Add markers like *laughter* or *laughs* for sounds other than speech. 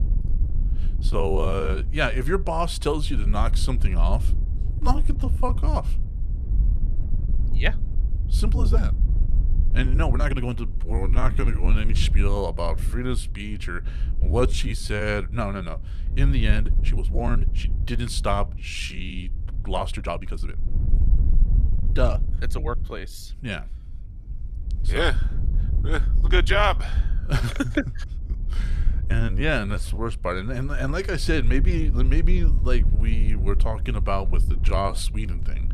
So, uh, yeah. If your boss tells you to knock something off, knock it the fuck off. Yeah. Simple as that. And no, we're not going to go into we're not going to go into any spiel about freedom of speech or what she said. No, no, no. In the end, she was warned. She didn't stop. She lost your job because of it duh it's a workplace yeah so. yeah good job *laughs* *laughs* and yeah and that's the worst part and, and and like i said maybe maybe like we were talking about with the joss Sweden thing